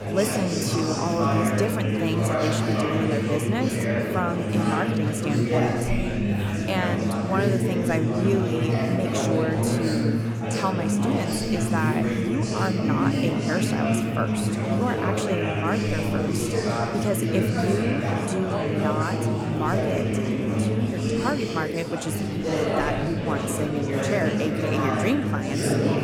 listen to all of these different things that they should be doing in their business from a marketing standpoint. And one of the things I really make sure to tell my students is that you are not a hairstylist first. You are actually a marketer first, because if you do not market, to your target market, which is the people that you want sitting in your chair, AKA your dream clients,